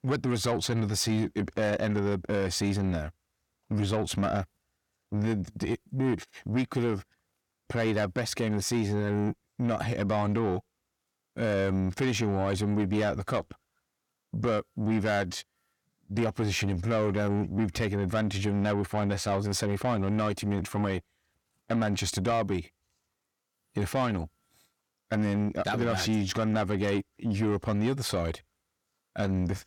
what the results end of the season uh, end of the uh, season? There, results matter. The, the, it, we could have played our best game of the season and not hit a barn door um, finishing wise, and we'd be out of the cup. But we've had. The opposition implode and we've taken advantage of, it and now we find ourselves in the semi final, ninety minutes from a, a Manchester derby in the final, and then, uh, then obviously you've got to navigate Europe on the other side. And the,